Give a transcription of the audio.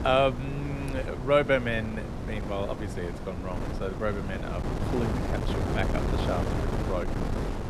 Robo men, meanwhile, obviously it's gone wrong, so the Robo men are pulling the capsule back up the shaft with a rope.